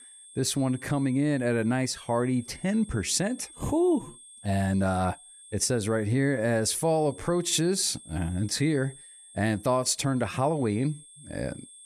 this one coming in at a nice hearty 10% Ooh. and uh, it says right here as fall approaches and it's here and thoughts turn to halloween and